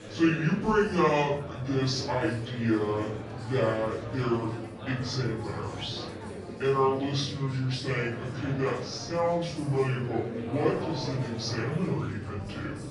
so you bring up this idea that they're examiners and our listeners are saying okay that sounds familiar but what does an examiner even do